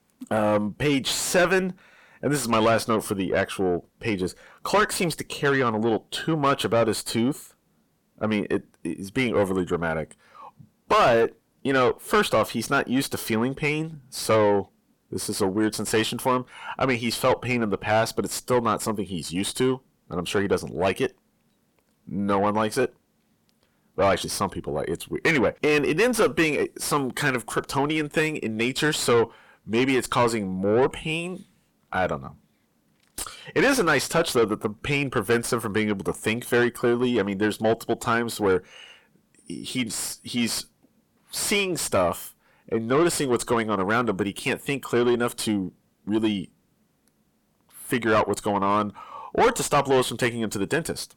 Um, page seven, and this is my last note for the actual pages. Clark seems to carry on a little too much about his tooth. I mean, it, it's being overly dramatic. But, you know, first off, he's not used to feeling pain, so this is a weird sensation for him. I mean, he's felt pain in the past, but it's still not something he's used to and i'm sure he doesn't like it. No one likes it. Well, actually some people like it. it's weird. Anyway, and it ends up being some kind of kryptonian thing in nature, so maybe it's causing more pain. I don't know. It is a nice touch though that the pain prevents him from being able to think very clearly. I mean, there's multiple times where he's he's seeing stuff and noticing what's going on around him, but he can't think clearly enough to really figure out what's going on. Or to stop Lois from taking him to the dentist.